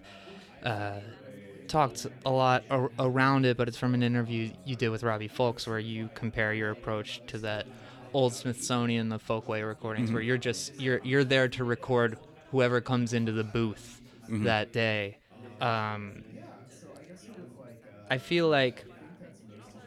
uh, talked a lot ar- around it but it's from an interview you did with robbie Fulks where you compare your approach to that old smithsonian the folkway recordings mm-hmm. where you're just you're you're there to record Whoever comes into the booth mm-hmm. that day. Um, I feel like,